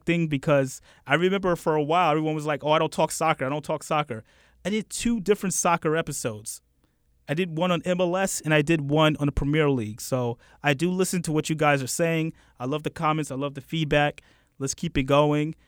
because i remember for a while everyone was like, oh, i don't talk soccer. i don't talk soccer. i did two different soccer episodes. i did one on mls and i did one on the premier league. so i do listen to what you guys are saying. i love the comments. i love the feedback. let's keep it going.